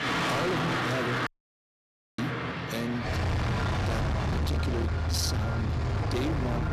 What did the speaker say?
All of them have a, and that particular sound. They want